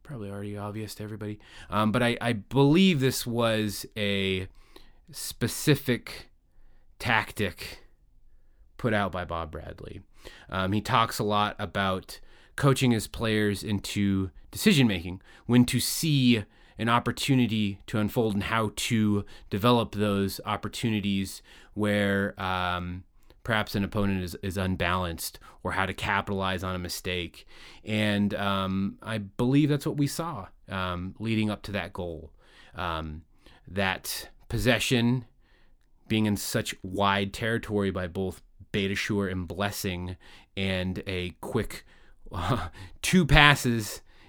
probably already obvious to everybody. Um, but I, I believe this was a. Specific tactic put out by Bob Bradley. Um, he talks a lot about coaching his players into decision making, when to see an opportunity to unfold, and how to develop those opportunities where um, perhaps an opponent is, is unbalanced or how to capitalize on a mistake. And um, I believe that's what we saw um, leading up to that goal. Um, that Possession being in such wide territory by both Betashur and Blessing, and a quick uh, two passes